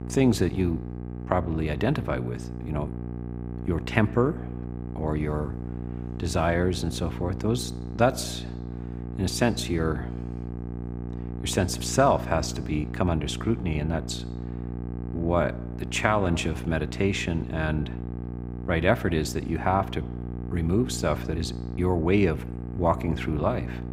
things that you probably identify with you know your temper or your desires and so forth those that's in a sense your your sense of self has to be come under scrutiny. And that's what the challenge of meditation and right effort is that you have to remove stuff that is your way of walking through life.